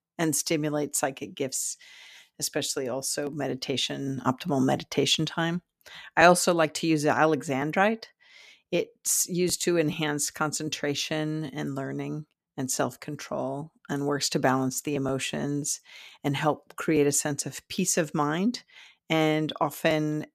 and stimulate psychic gifts especially also meditation optimal meditation time i also like to use the alexandrite it's used to enhance concentration and learning and self-control and works to balance the emotions and help create a sense of peace of mind And often,